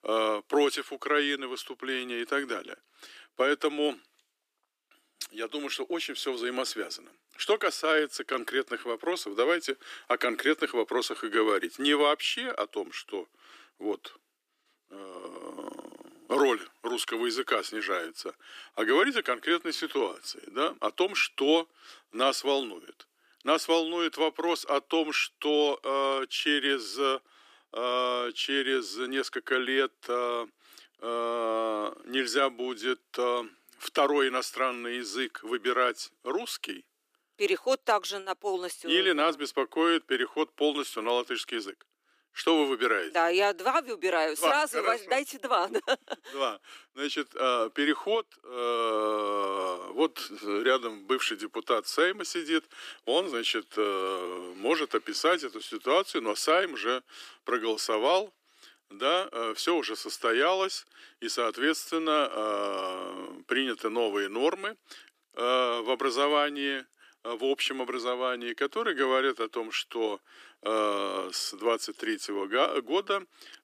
против Украины выступления и так далее. Поэтому я думаю, что очень все взаимосвязано. Что касается конкретных вопросов, давайте о конкретных вопросах и говорить. Не вообще о том, что вот роль русского языка снижается а говорить о конкретной ситуации да о том что нас волнует нас волнует вопрос о том что э, через э, через несколько лет э, нельзя будет второй иностранный язык выбирать русский переход также на полностью или нас беспокоит переход полностью на латышский язык что вы выбираете? Да, я два выбираю. Два, Сразу хорошо. дайте два. два. Значит, переход. Вот рядом бывший депутат Сайма сидит. Он, значит, может описать эту ситуацию. Но Сайм же проголосовал. да, Все уже состоялось. И, соответственно, приняты новые нормы в образовании в общем образовании, которые говорят о том, что э, с 23-го га- года